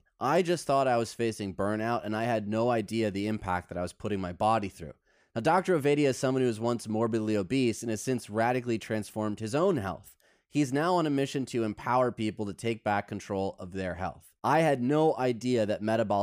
I just thought I was facing burnout and I had no idea the impact that I was putting my body through. Now, Dr. Ovedia is someone who was once morbidly obese and has since radically transformed his own health. He's now on a mission to empower people to take back control of their health. I had no idea that